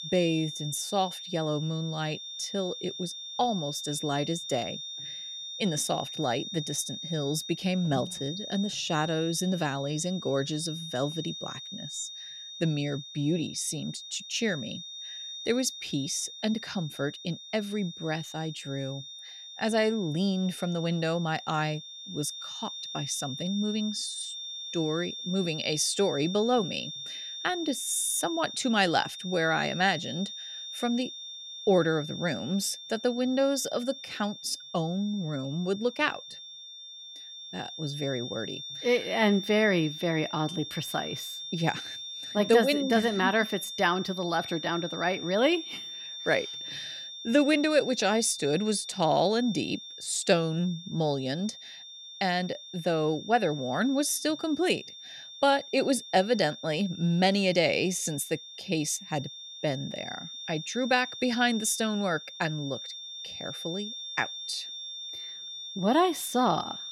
bathed in soft yellow moonlight, till it was almost as light as day. In the soft light the distant hills became melted and the shadows in the valleys and gorges of velvety blackness the mere beauty seemed to cheer me there was peace and comfort in every breath i drew as i leaned from the window my eye was caught by something moving story moving a story below me and somewhat to my left where i imagined from the Order of the rooms that the windows of the count's own room would look out. That was very wordy. It, and very, very oddly precise. Yeah. Like, doesn't wind- does matter if it's down to the left or down to the right, really? Right. the window at which I stood was tall and deep, stone mullioned, and though weather worn, was still complete. But it was evidently many a day since the case had been there i drew back behind the stonework and looked carefully out what i saw